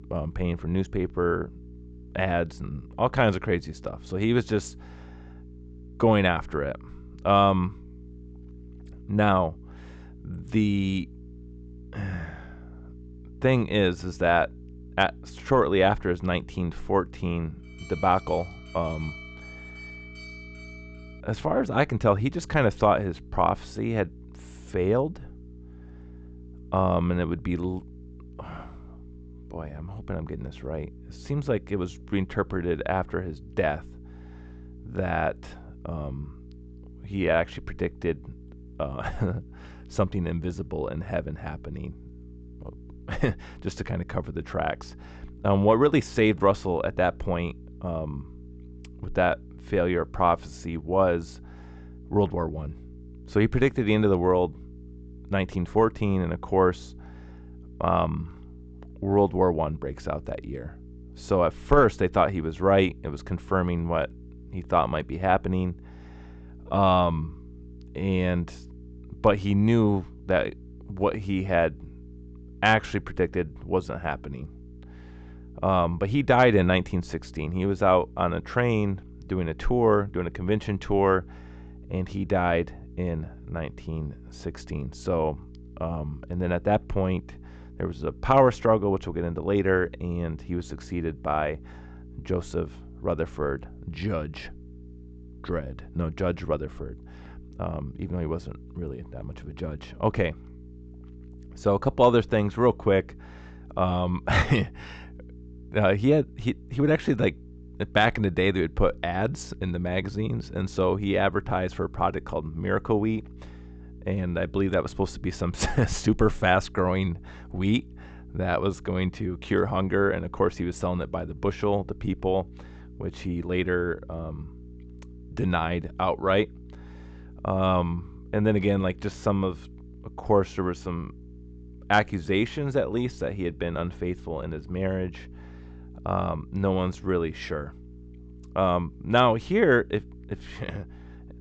um, paying for newspaper ads and all kinds of crazy stuff, so he was just going after it. Um, now, the thing is is that at, shortly after his 1914 debacle, um, as far as I can tell, he just kind of thought his prophecy had failed. Um, and it would be, boy, I'm hoping I'm getting this right. It seems like it was reinterpreted after his death that um, he actually predicted uh, something invisible in heaven happening, just to kind of cover the tracks. Um, what really saved Russell at that point um, with that failure of prophecy was World War I. So he predicted the end of the world. 1914 and of course um, World War one breaks out that year so at first they thought he was right it was confirming what he thought might be happening um, and but he knew that what he had actually predicted wasn't happening um, but he died in 1916. he was out on a train doing a tour doing a convention tour and he died in 1916. So, um and then at that point there was a power struggle which we'll get into later and he was succeeded by Joseph Rutherford, judge dread. No, judge Rutherford. Um even though he wasn't really that much of a judge. Okay. So, a couple other things real quick. Um uh, he had he, he would actually like Back in the day, they would put ads in the magazines, and so he advertised for a product called Miracle Wheat, and I believe that was supposed to be some super fast growing wheat that was going to cure hunger. And of course, he was selling it by the bushel to people, which he later um, denied outright. Um, and then again, like just some of, of course, there were some accusations, at least, that he had been unfaithful in his marriage. Um, no one's really sure. Um now here if if